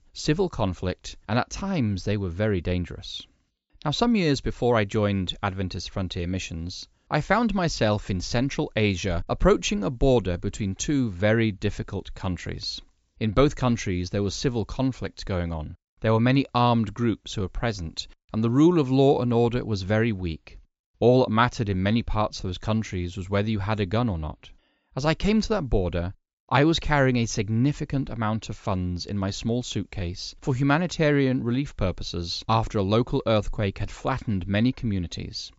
civil conflict, and at times they were very dangerous. Now, some years before I joined Adventist Frontier Missions, I found myself in Central Asia approaching a border between two very difficult countries. In both countries, there was civil conflict going on. There were many armed groups who were present, and the rule of law and order was very weak. All that mattered in many parts of those countries was whether you had a gun or not. As I came to that border, I was carrying a significant amount of funds in my small suitcase for humanitarian relief purposes after a local earthquake had flattened many communities.